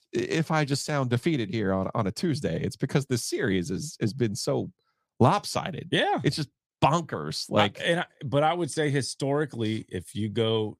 if I just sound defeated here on, on a Tuesday it's because this series is, has been so lopsided yeah it's just Bonkers, like, Not, and I, but I would say historically, if you go